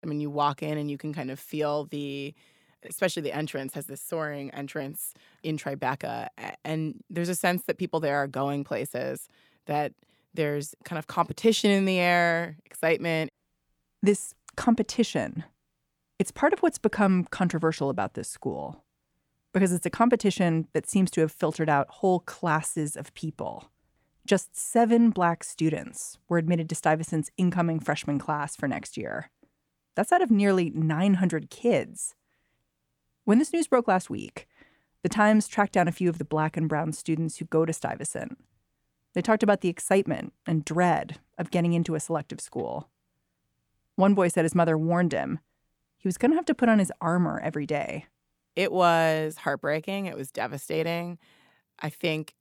I mean, you walk in and you can kind of feel the, especially the entrance has this soaring entrance in Tribeca, and there's a sense that people there are going places. That there's kind of competition in the air, excitement. This competition, it's part of what's become controversial about this school. Because it's a competition that seems to have filtered out whole classes of people. Just seven black students were admitted to Stuyvesant's incoming freshman class for next year. That's out of nearly 900 kids. When this news broke last week, the Times tracked down a few of the black and brown students who go to Stuyvesant. They talked about the excitement and dread of getting into a selective school. One boy said his mother warned him he was going to have to put on his armor every day. It was heartbreaking, it was devastating. I think